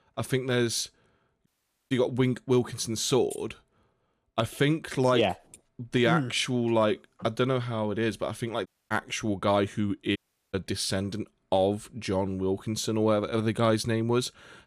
I think there's you obviously you got Wink Wilkinson's sword I think like yeah. the mm. actual like I don't know how it is but I think like actual guy who is a descendant Of John Wilkinson or whatever the guy's name was,